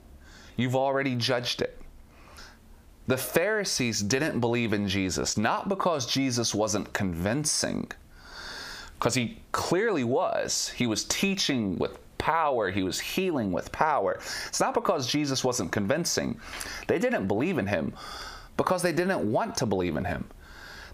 you've already judged it. The Pharisees didn't believe in Jesus, not because Jesus wasn't convincing, because he clearly was. He was teaching with power, he was healing with power. It's not because Jesus wasn't convincing. They didn't believe in him because they didn't want to believe in him.